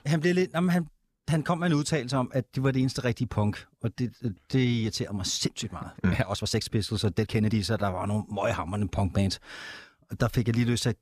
Han blev lidt, jamen, han, han kom med en udtalelse om, at det var det eneste rigtige punk, og det, det irriterede mig sindssygt meget. Mm. Jeg ja, også var Sex Pistols og Dead Kennedy, så der var nogle møghamrende punkbands. Og der fik jeg lige lyst